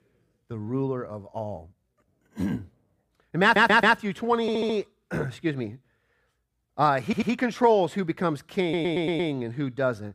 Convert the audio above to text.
the ruler of all in matthew 20 excuse me uh, he controls who becomes king and who doesn't